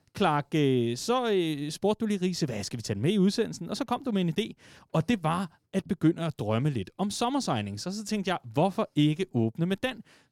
Clark, så spurgte du lige, Riese, hvad skal vi tage med i udsendelsen? Og så kom du med en idé, og det var at begynde at drømme lidt om sommersigning. Så, så tænkte jeg, hvorfor ikke åbne med den?